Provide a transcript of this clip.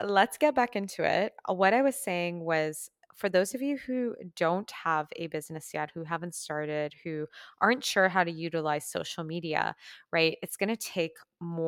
let's get back into it. What I was saying was for those of you who don't have a business yet, who haven't started, who aren't sure how to utilize social media, right? It's going to take